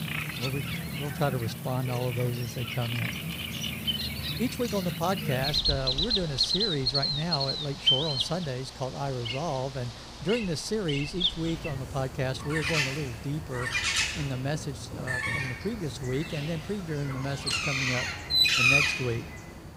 Where we tr- we'll try to respond to all of those as they come in each week on the podcast uh, we're doing a series right now at lake shore on sundays called i resolve and during this series each week on the podcast we're going a little deeper in the message uh, from the previous week and then previewing the message coming up the next week uh,